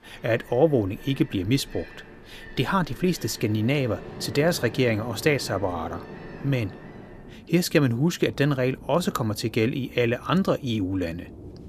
at overvågning ikke bliver misbrugt. Det har de fleste skandinaver til deres regeringer og statsapparater, men her skal man huske, at den regel også kommer til gæld i alle andre EU-lande.